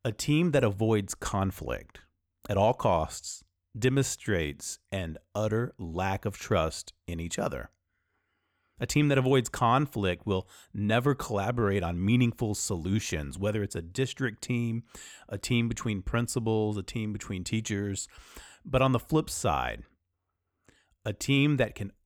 A team that avoids conflict at all costs demonstrates an utter lack of trust in each other a team that avoids conflict will never collaborate on meaningful solutions whether it's a district team a team between principals a team between teachers but on the flip side a team that can